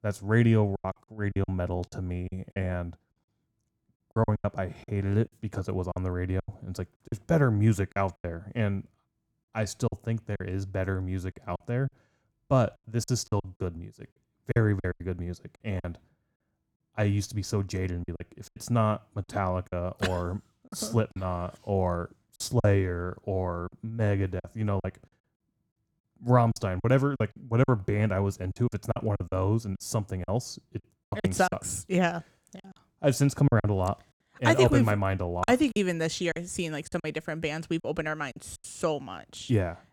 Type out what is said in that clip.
that's radio rock, radio metal to me. And growing up, I hated it because it was on the radio. And it's like, there's better music out there. And I still think there is better music out there. But this is still good music. Very, very good music. And I used to be so jaded and be like, if it's not Metallica or Slipknot or. Slayer or Megadeth you know like romstein whatever like whatever band I was into if it's not one of those and it's something else it fucking it sucks sucked. yeah yeah I've since come around a lot and I think opened we've, my mind a lot I think even this year seeing like so many different bands we've opened our minds so much yeah